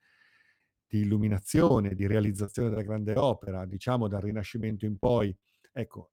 Di illuminazione, di realizzazione della grande opera, diciamo dal Rinascimento in poi, ecco,